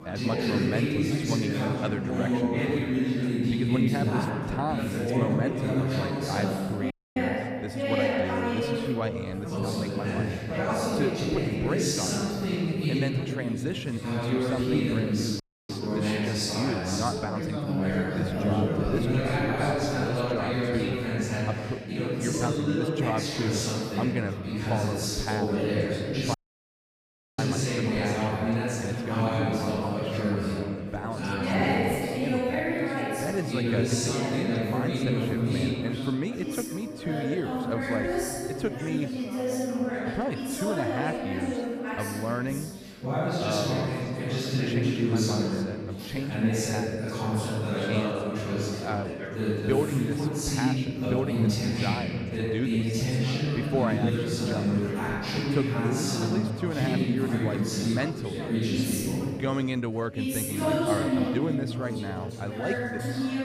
as much momentum swinging in the other direction for you, because when you have this time and this momentum of like I have a career, this is what I do, this is who I am, this is how I make my money, to, to put the brakes on that, and then to transition into something brand new that's that's just you and not bouncing from like this job to this job, but you're bouncing from this job to. A, you're bouncing from this job to I'm gonna follow a path to find my true passion and it's going to be on my shoulders and I'm gonna balance this thing and I'm gonna handle that. That is like a it's a huge mindset shift, man. And for me, it took me two years of like it took me probably two and a half years of learning, of changing my mindset, of changing my habits, and uh building this passion building this desire to do this thing before i actually jumped it took it was at least two and a half years of like mentally going into work and thinking like all right i'm doing this right now i like this